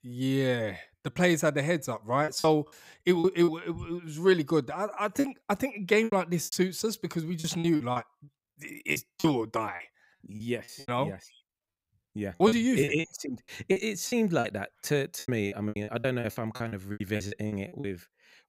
Yeah, yeah, the players had their heads up, right? So it it, it, it was really good. I, I think I think a game like this suits us because we just knew like it's do or die. Yes, you know. Yes yeah what do you think? It, it, seemed, it, it seemed like that to, to me i mean i don't know if i'm kind of revisiting it with